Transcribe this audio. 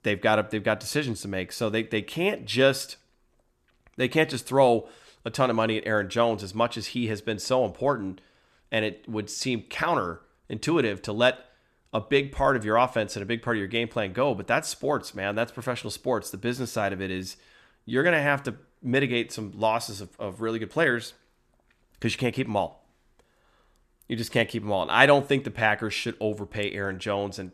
they've got they've got decisions to make. So they they can't just they can't just throw a ton of money at Aaron Jones as much as he has been so important. And it would seem counterintuitive to let a big part of your offense and a big part of your game plan go. But that's sports, man. That's professional sports. The business side of it is you're going to have to mitigate some losses of, of really good players because you can't keep them all. You just can't keep them all. And I don't think the Packers should overpay Aaron Jones. And